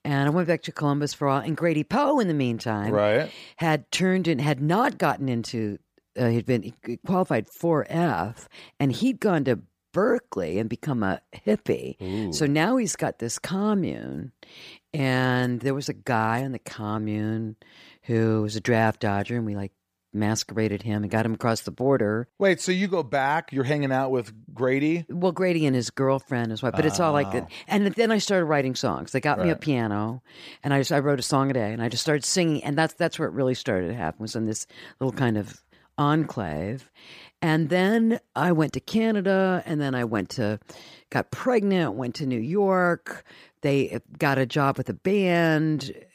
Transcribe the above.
And I went back to Columbus for all, and Grady Poe, in the meantime, right. had turned and had not gotten into, uh, he'd been he qualified for F, and he'd gone to Berkeley and become a hippie. Ooh. So now he's got this commune, and there was a guy on the commune who was a draft dodger, and we like, masqueraded him and got him across the border wait so you go back you're hanging out with grady well grady and his girlfriend as well but oh. it's all like and then i started writing songs they got right. me a piano and i just i wrote a song a day and i just started singing and that's that's where it really started to happen was in this little kind of enclave and then I went to Canada, and then I went to, got pregnant, went to New York. They got a job with a band.